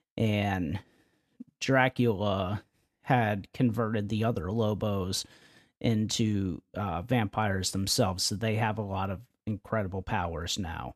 And Dracula had converted the other Lobos into uh, vampires themselves. So they have a lot of incredible powers now.